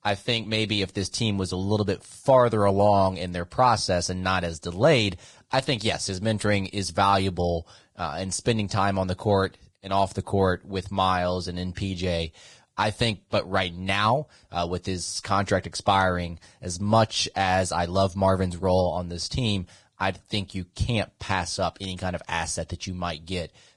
i think maybe if this team was a little bit farther along in their process and not as delayed, i think, yes, his mentoring is valuable and uh, spending time on the court and off the court with miles and in pj, i think, but right now, uh, with his contract expiring, as much as i love marvin's role on this team, i think you can't pass up any kind of asset that you might get